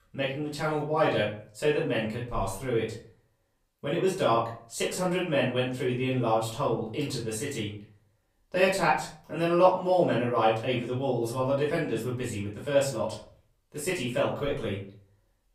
making the channel wider so that men could pass through it. When it was dark, six hundred men went through the enlarged hole into the city. They attacked. And then a lot more men arrived over the walls while the defenders were busy with the first lot. The city fell quickly.